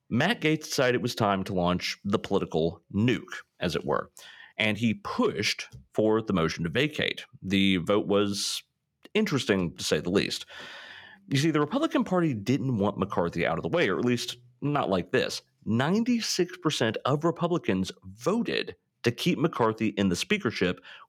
Matt Gates decided it was time to launch the political nuke, as it were, and he pushed for the motion to vacate. The vote was interesting to say the least. You see, the Republican Party didn't want McCarthy out of the way, or at least not like this. 96% of Republicans voted. To keep McCarthy in the speakership,